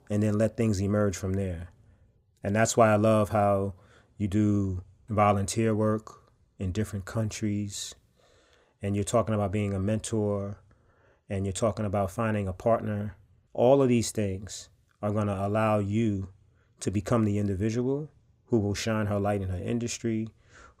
and then let things emerge from there. And that's why I love how you do volunteer work in different countries and you're talking about being a mentor and you're talking about finding a partner. All of these things are going to allow you to become the individual who will shine her light in her industry.